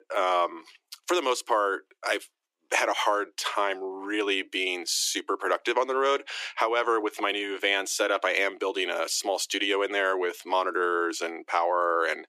um for the most part, I've had a hard time really being super productive on the road. However, with my new van setup, I am building a small studio in there with monitors and power and